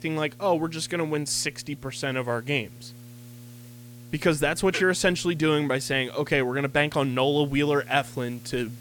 like oh we're just going to win 60% of our games because that's what you're essentially doing by saying, "Okay, we're gonna bank on Nola Wheeler, Eflin to